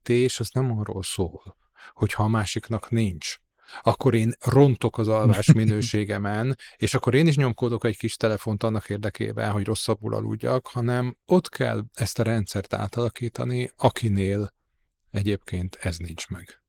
az nem arról szól, hogyha a másiknak nincs akkor én rontok az alvás minőségemen, és akkor én is nyomkodok egy kis telefont annak érdekében, hogy rosszabbul aludjak, hanem ott kell ezt a rendszert átalakítani, akinél egyébként ez nincs meg.